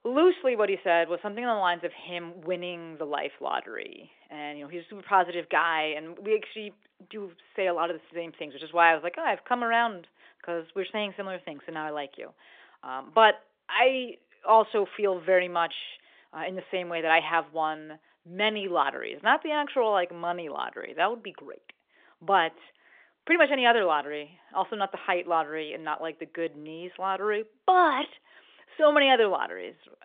loosely, what he said was something on the lines of him winning the life lottery. And, you know, he's a super positive guy. And we actually do say a lot of the same things, which is why I was like, oh, I've come around because we're saying similar things. So now I like you. Um, but I also feel very much uh, in the same way that I have won many lotteries, not the actual like money lottery. That would be great. But pretty much any other lottery, also not the height lottery and not like the good knees lottery. But. So many other lotteries.